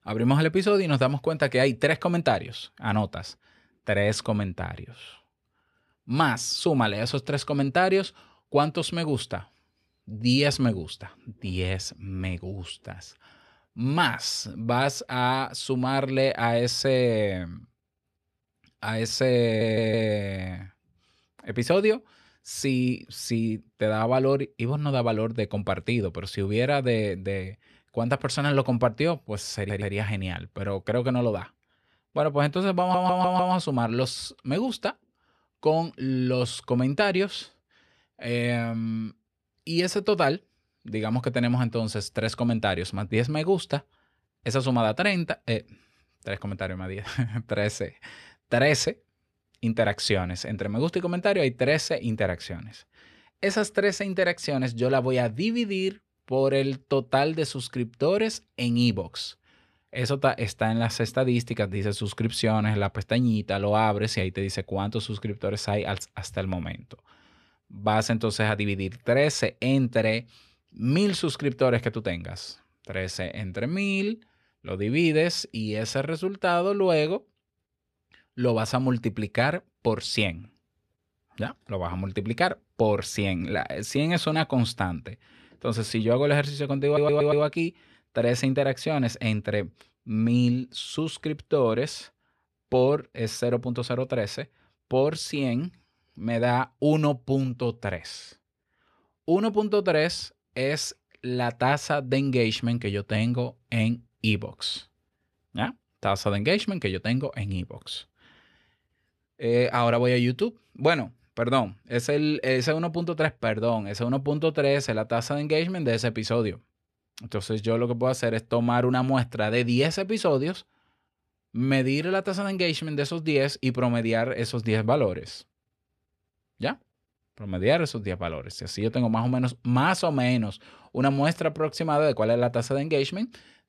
Abrimos el episodio y nos damos cuenta que hay tres comentarios, anotas tres comentarios. Más, súmale esos tres comentarios. ¿Cuántos me gusta? Diez me gusta, diez me gustas. Más, vas a sumarle a ese a ese episodio si si te da valor y vos no da valor de compartido. Pero si hubiera de, de ¿Cuántas personas lo compartió? Pues sería genial, pero creo que no lo da. Bueno, pues entonces vamos a sumar los me gusta con los comentarios. Eh, y ese total, digamos que tenemos entonces tres comentarios más 10 me gusta. Esa suma da 30. Eh, tres comentarios más 10. 13. 13 interacciones. Entre me gusta y comentario hay 13 interacciones. Esas 13 interacciones yo las voy a dividir por el total de suscriptores en eBooks. Eso ta, está en las estadísticas, dice suscripciones, la pestañita, lo abres y ahí te dice cuántos suscriptores hay al, hasta el momento. Vas entonces a dividir 13 entre mil suscriptores que tú tengas. 13 entre mil, lo divides y ese resultado luego lo vas a multiplicar por 100. ¿Ya? Lo vas a multiplicar por 100. La, 100 es una constante. Entonces, si yo hago el ejercicio contigo aquí, 13 interacciones entre 1.000 suscriptores por es 0.013 por 100 me da 1.3. 1.3 es la tasa de engagement que yo tengo en E-box. ¿Ya? Tasa de engagement que yo tengo en E-box. Eh, ahora voy a YouTube. Bueno. Perdón, es el ese 1.3 perdón ese 1.3 es la tasa de engagement de ese episodio entonces yo lo que puedo hacer es tomar una muestra de 10 episodios medir la tasa de engagement de esos 10 y promediar esos 10 valores ya promediar esos 10 valores y así yo tengo más o menos más o menos una muestra aproximada de cuál es la tasa de engagement